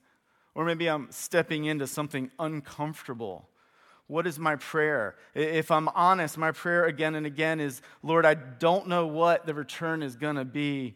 or maybe I'm stepping into something uncomfortable, what is my prayer? If I'm honest, my prayer again and again is, Lord, I don't know what the return is going to be,